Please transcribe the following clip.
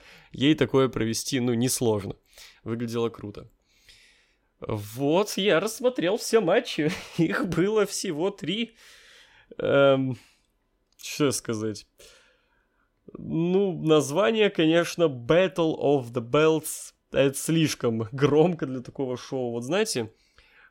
Ей такое провести, ну, несложно. Выглядело круто. Вот, я рассмотрел все матчи. Их было всего три. Эм, что сказать? Ну, название, конечно, Battle of the Bells это слишком громко для такого шоу. Вот знаете,